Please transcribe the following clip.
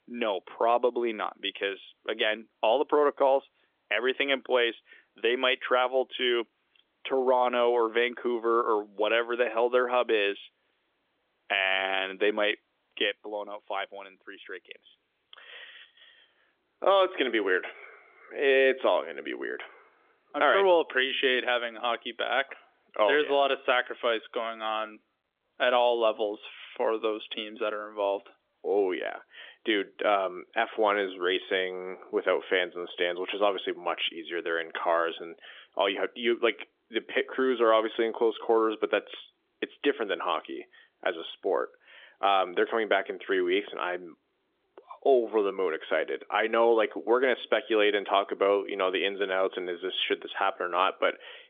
No, probably not. Because again, all the protocols, everything in place. They might travel to Toronto or Vancouver or whatever the hell their hub is. And they might get blown out 5 1 in three straight games. Oh, it's going to be weird. It's all going to be weird. I'm all sure right. we'll appreciate having hockey back. Oh, There's yeah. a lot of sacrifice going on at all levels for those teams that are involved. Oh yeah, dude. Um, F one is racing without fans in the stands, which is obviously much easier. They're in cars, and all you have you like the pit crews are obviously in close quarters, but that's it's different than hockey as a sport. Um, they're coming back in three weeks, and I'm over the moon excited. I know, like, we're gonna speculate and talk about you know the ins and outs, and is this should this happen or not. But